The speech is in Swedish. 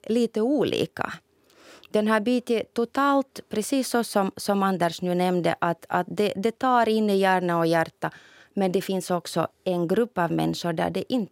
lite olika. Den har blivit totalt... Precis som, som Anders nu nämnde, att, att det, det tar in i hjärna och hjärta men det finns också en grupp av människor där det